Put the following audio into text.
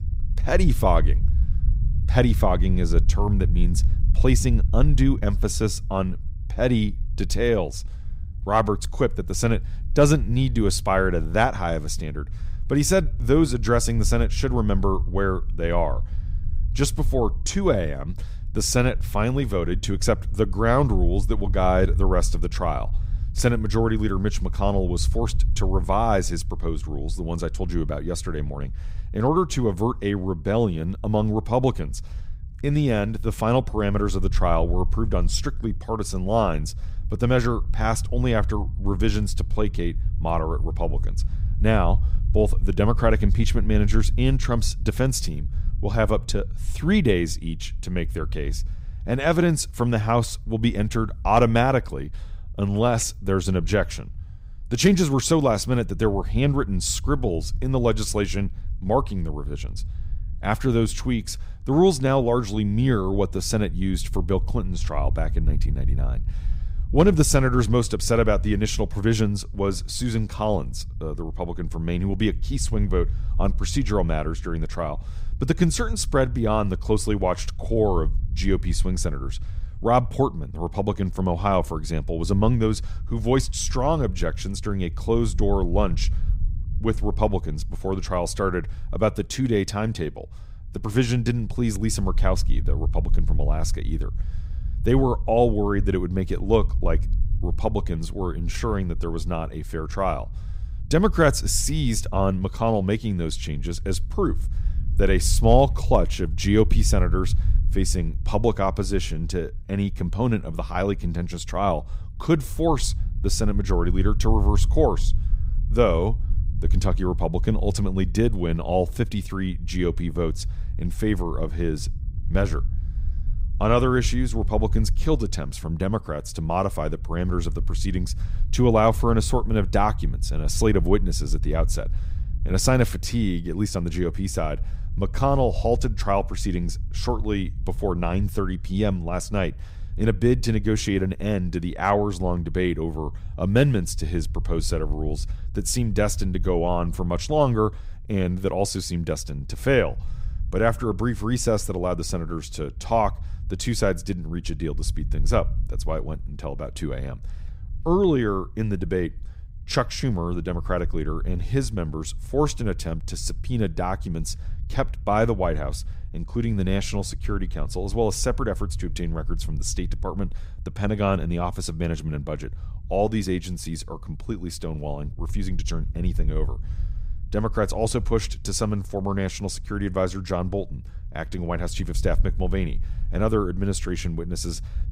pettifogging. Pettifogging is a term that means placing undue emphasis on petty details. Roberts quipped that the Senate doesn't need to aspire to that high of a standard. But he said those addressing the Senate should remember where they are. Just before 2 a.m., the Senate finally voted to accept the ground rules that will guide the rest of the trial. Senate Majority Leader Mitch McConnell was forced to revise his proposed rules, the ones I told you about yesterday morning, in order to avert a rebellion among Republicans. In the end, the final parameters of the trial were approved on strictly partisan lines, but the measure passed only after revisions to placate moderate Republicans. Now, both the Democratic impeachment managers and Trump's defense team will have up to three days each to make their case, and evidence from the House will be entered automatically unless there's an objection. The changes were so last minute that there were handwritten scribbles in the legislation marking the revisions. After those tweaks, the rules now largely mirror what the Senate used for Bill Clinton's trial back in 1999. One of the senators most upset about the initial provisions was Susan Collins, uh, the Republican from Maine, who will be a key swing vote on procedural matters during the trial. But the concern spread beyond the closely watched core of GOP swing senators. Rob Portman, the Republican from Ohio, for example, was among those who voiced strong objections during a closed door lunch with Republicans before the trial started about the two day timetable. The provision didn't please Lisa Murkowski, the Republican from Alaska, either. They were all worried that it would make it look like Republicans were ensuring that there was not a fair trial. Democrats seized on McConnell making those changes as proof that a small clutch of GOP senators facing public opposition to any component of the highly contentious trial could force the Senate majority leader to reverse course, though the Kentucky Republican ultimately did win all 53 GOP votes in favor of his measure on other issues, republicans killed attempts from democrats to modify the parameters of the proceedings to allow for an assortment of documents and a slate of witnesses at the outset. in a sign of fatigue, at least on the gop side, mcconnell halted trial proceedings shortly before 9:30 p.m. last night in a bid to negotiate an end to the hours long debate over amendments to his proposed set of rules that seemed destined to go on for much longer and that also seemed destined to fail. But after a brief recess that allowed the senators to talk, the two sides didn't reach a deal to speed things up. That's why it went until about 2 a.m. Earlier in the debate, Chuck Schumer, the Democratic leader, and his members forced an attempt to subpoena documents kept by the White House, including the National Security Council, as well as separate efforts to obtain records from the State Department, the Pentagon, and the Office of Management and Budget. All these agencies are completely stonewalling, refusing to turn anything over. Democrats also pushed to summon former National Security Advisor John Bolton, acting White House Chief of Staff Mick Mulvaney, and other administration witnesses